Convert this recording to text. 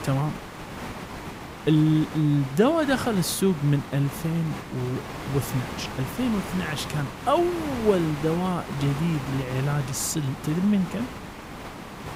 تمام الدواء دخل السوق من 2012، 2012 كان أول دواء جديد لعلاج السل، تدري من كم؟